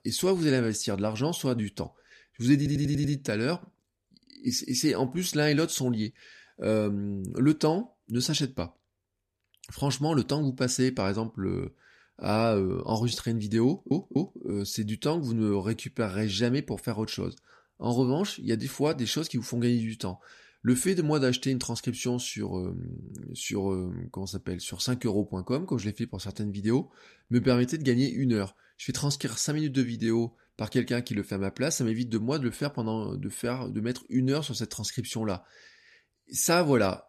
Et soit vous allez investir de l'argent, soit du temps. Je vous ai dit tout à l'heure, et c'est en plus l'un et l'autre sont liés. Euh, le temps ne s'achète pas. Franchement, le temps que vous passez, par exemple, à euh, enregistrer une vidéo, euh, c'est du temps que vous ne récupérerez jamais pour faire autre chose. En revanche, il y a des fois des choses qui vous font gagner du temps. Le fait de moi d'acheter une transcription sur, sur, comment ça s'appelle, sur 5euros.com, comme je l'ai fait pour certaines vidéos, me permettait de gagner une heure. Je fais transcrire 5 minutes de vidéo par quelqu'un qui le fait à ma place. Ça m'évite de moi de le faire pendant, de, faire, de mettre une heure sur cette transcription-là. Ça, voilà.